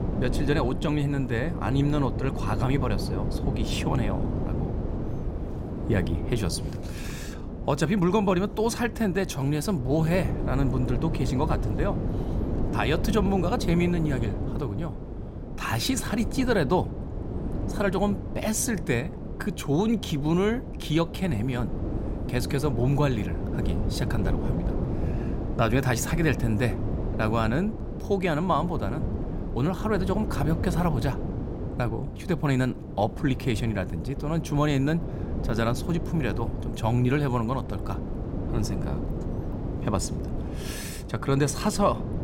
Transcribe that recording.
며칠 전에 옷 정리했는데 안 입는 옷들을 과감히 버렸어요. 속이 시원해요.라고 이야기해주셨습니다 어차피 물건 버리면 또살 텐데 정리해서 뭐해?라는 분들도 계신 것 같은데요. 다이어트 전문가가 재미있는 이야기를 하더군요 다시 살이 찌더라도 살을 조금 뺐을 때그 좋은 기분을 기억해내면 계속해서 몸 관리를 하기 시작한다라고 합니다 나중에 다시 사게 될 텐데라고 하는 포기하는 마음보다는 오늘 하루에도 조금 가볍게 살아보자라고 휴대폰에 있는 어플리케이션이라든지 또는 주머니에 있는 자잘한 소지품이라도 좀 정리를 해보는 건 어떨까 하는 생각 해봤습니다 자 그런데 사서